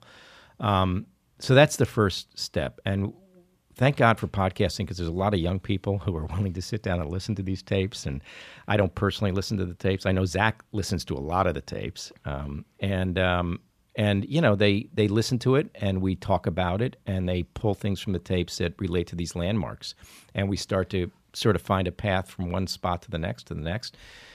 Um, so that's the first step. And thank God for podcasting because there's a lot of young people who are willing to sit down and listen to these tapes. And I don't personally listen to the tapes. I know Zach listens to a lot of the tapes. Um, and um, and you know they they listen to it and we talk about it and they pull things from the tapes that relate to these landmarks and we start to. Sort of find a path from one spot to the next to the next,